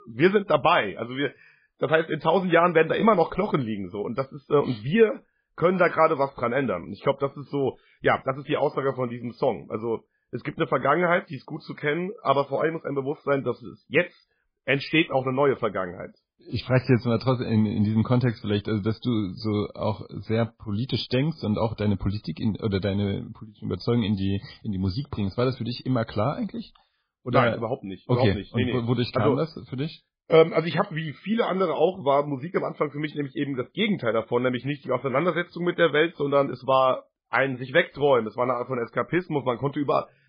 wir sind dabei. Also wir, das heißt, in tausend Jahren werden da immer noch Knochen liegen, so. Und das ist, und wir können da gerade was dran ändern. Und ich glaube, das ist so, ja, das ist die Aussage von diesem Song. Also, es gibt eine Vergangenheit, die ist gut zu kennen, aber vor allem muss ein Bewusstsein, dass jetzt entsteht auch eine neue Vergangenheit. Ich frage dich jetzt mal trotzdem in, in diesem Kontext vielleicht, also, dass du so auch sehr politisch denkst und auch deine Politik in, oder deine politischen Überzeugungen in die, in die Musik bringst. War das für dich immer klar eigentlich? Oder nein. Nein, überhaupt nicht. Wurde okay. nee, nee. ich also, das für dich? Ähm, also ich habe, wie viele andere auch, war Musik am Anfang für mich nämlich eben das Gegenteil davon, nämlich nicht die Auseinandersetzung mit der Welt, sondern es war ein sich wegträumen, es war eine Art von Eskapismus. Man konnte über.